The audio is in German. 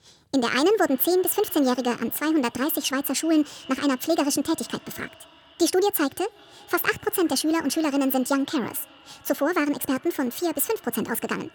In der einen wurden 10- bis 15-Jährige an 230 Schweizer Schulen nach einer pflegerischen Tätigkeit befragt. Die Studie zeigte, Fast 8 Prozent der Schüler und Schülerinnen sind Young Carers. Zuvor waren Experten von 4 bis 5 Prozent ausgegangen.